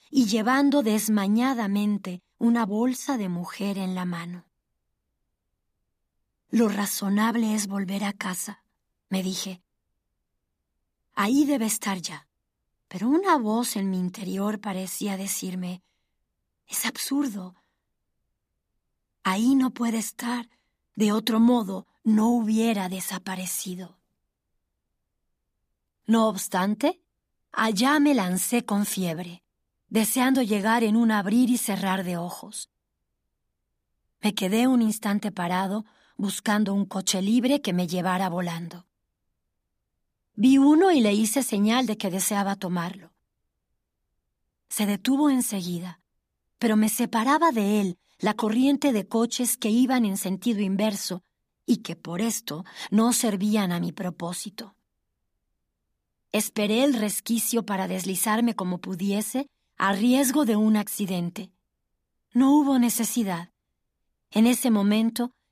y llevando desmañadamente una bolsa de mujer en la mano. Lo razonable es volver a casa, me dije. Ahí debe estar ya, pero una voz en mi interior parecía decirme, es absurdo. Ahí no puede estar, de otro modo no hubiera desaparecido. No obstante, allá me lancé con fiebre deseando llegar en un abrir y cerrar de ojos. Me quedé un instante parado buscando un coche libre que me llevara volando. Vi uno y le hice señal de que deseaba tomarlo. Se detuvo enseguida, pero me separaba de él la corriente de coches que iban en sentido inverso y que por esto no servían a mi propósito. Esperé el resquicio para deslizarme como pudiese. A riesgo de un accidente, no hubo necesidad. En ese momento